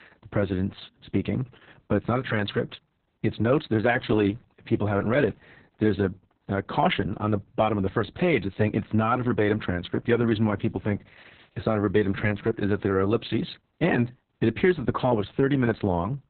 the presidents speaking, but it's not a transcript. It's notes. There's actually, if people haven't read it, there's a, a caution on the bottom of the first page. that's saying it's not a verbatim transcript. The other reason why people think it's not a verbatim transcript is that there are ellipses and it appears that the call was 30 minutes long